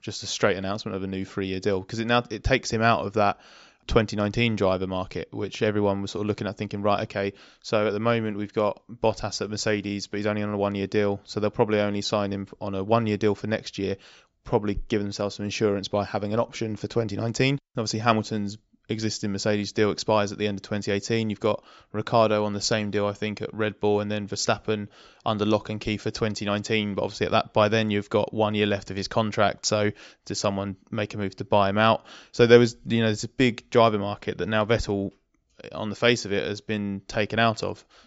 Just a straight announcement of a new three year deal. Because it now it takes him out of that twenty nineteen driver market, which everyone was sort of looking at thinking, right, okay, so at the moment we've got Bottas at Mercedes, but he's only on a one year deal. So they'll probably only sign him on a one year deal for next year. Probably given themselves some insurance by having an option for 2019. Obviously, Hamilton's existing Mercedes deal expires at the end of 2018. You've got Ricardo on the same deal, I think, at Red Bull, and then Verstappen under lock and key for 2019. But obviously, at that by then, you've got one year left of his contract. So to someone make a move to buy him out. So there was, you know, there's a big driver market that now Vettel, on the face of it, has been taken out of.